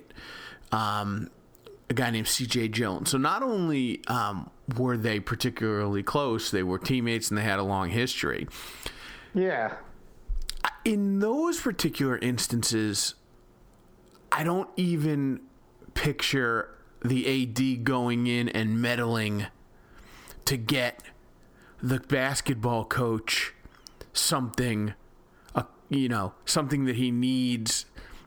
um, a guy named CJ Jones. So not only um, were they particularly close, they were teammates and they had a long history. Yeah. In those particular instances, I don't even picture the AD going in and meddling. To get the basketball coach something, uh, you know, something that he needs